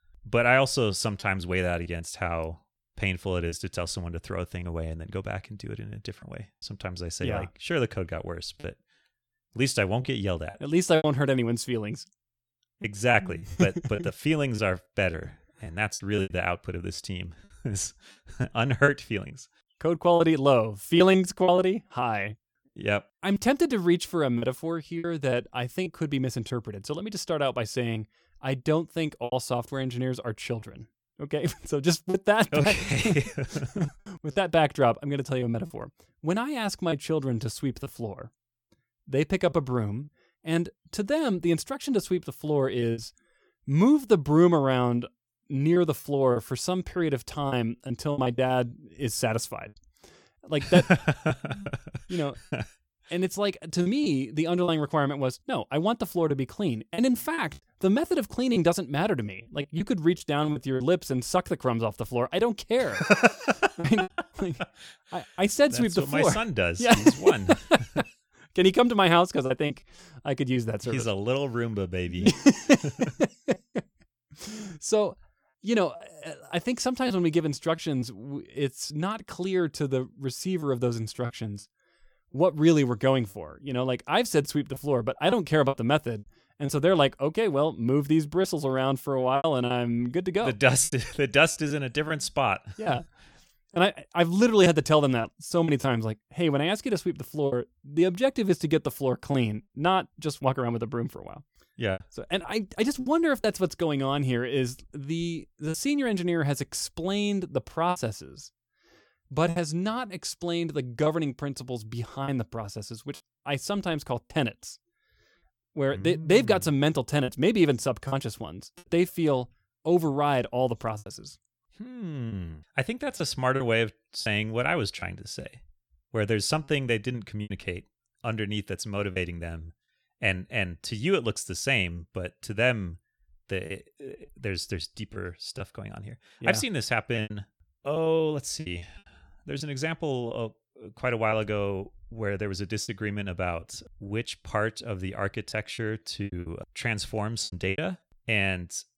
but i also sometimes weigh that against how painful it is to tell someone to throw a thing away and then go back and do it in a different way sometimes i say yeah. like sure the code got worse but at least I won't get yelled at. At least I won't hurt anyone's feelings. Exactly. but but the feelings are better. And that's really the output of this team. Unhurt feelings. Code quality, low. Feelings quality, high. Yep. I'm tempted to reach for a metaphor here that I think could be misinterpreted. So let me just start out by saying I don't think all software engineers are children. Okay. so just with that okay. with that backdrop, I'm gonna tell you a metaphor. When I ask my children to sweep the floor. They pick up a broom. And to them, the instruction to sweep the floor is move the broom around near the floor for some period of time until my dad is satisfied. Like that, you know. And it's like to me, the underlying requirement was no, I want the floor to be clean. And in fact, the method of cleaning doesn't matter to me. Like you could reach down with your lips and suck the crumbs off the floor. I don't care. right? like, I, I said That's sweep what the what floor. My son does. Yeah. He's one. Can he come to my house? Because I think I could use that service. He's a little Roomba baby. so, you know, I think sometimes when we give instructions, it's not clear to the receiver of those instructions what really we're going for. You know, like I've said, sweep the floor, but I don't care about the method. And so they're like, okay, well, move these bristles around for a while, and I'm good to go. The dust, the dust is in a different spot. yeah and I, i've literally had to tell them that so many times like hey when i ask you to sweep the floor the objective is to get the floor clean not just walk around with a broom for a while yeah so, and I, I just wonder if that's what's going on here is the, the senior engineer has explained the processes but has not explained the governing principles behind the processes which i sometimes call tenets where mm-hmm. they, they've got some mental tenets maybe even subconscious ones that they feel override all the processes Hmm. I think that's a smarter way of saying what I was trying to say, where there's something they didn't communicate underneath that's motivating them. And and to you it looks the same, but to them they, there's there's deeper stuff going on here. Yeah. I've seen this happen. Oh, let's see. There's an example of quite a while ago where there was a disagreement about which part of the architecture to transform some data. And